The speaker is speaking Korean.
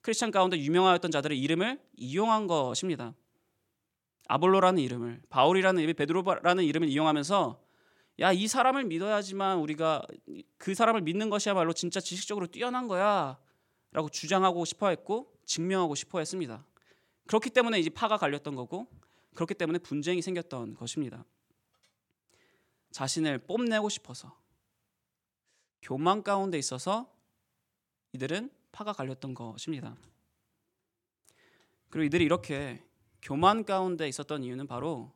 크리스천 가운데 유명하였던 자들의 이름을 이용한 것입니다. 아볼로라는 이름을 바울이라는 이름에 베드로라는 이름을 이용하면서 야, 이 사람을 믿어야지만 우리가 그 사람을 믿는 것이야말로 진짜 지식적으로 뛰어난 거야라고 주장하고 싶어 했고 증명하고 싶어 했습니다. 그렇기 때문에 이제 파가 갈렸던 거고 그렇기 때문에 분쟁이 생겼던 것입니다. 자신을 뽐내고 싶어서 교만 가운데 있어서 이들은 파가 갈렸던 것입니다. 그리고 이들이 이렇게 교만 가운데 있었던 이유는 바로